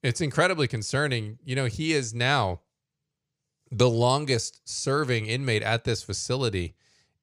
it's incredibly concerning you know he is now the longest serving inmate at this facility